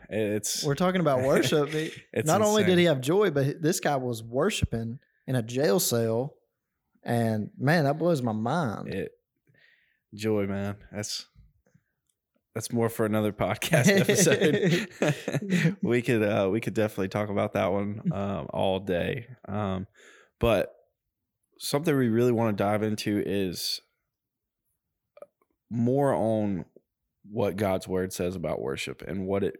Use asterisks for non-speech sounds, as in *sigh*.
It's we're talking about worship. It's Not insane. only did he have joy, but this guy was worshiping in a jail cell and man, that blows my mind. It, joy, man. That's that's more for another podcast episode. *laughs* *laughs* we could uh we could definitely talk about that one um all day. Um but something we really want to dive into is more on what god's word says about worship and what it